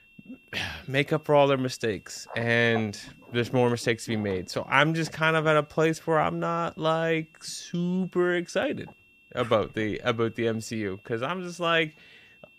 make up for all their mistakes and there's more mistakes to be made so i'm just kind of at a place where i'm not like super excited about the about the MCU, because I'm just like,